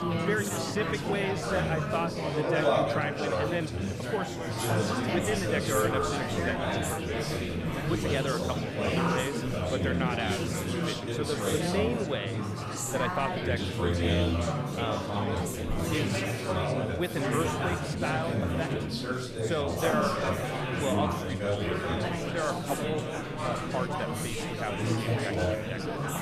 very specific ways that I thought the deck would try and win. And then, of course, within the deck, there are enough synergies that you can sort of put together a couple of other ways, mm-hmm. but they're not as efficient. So, the, the main way that I thought the deck would win um, is with an earthquake style effect. So, there are, well, I'll just read Rolling Earthquake, but there are a couple. Uh, cards that basically have this same text in the deck. Mm-hmm.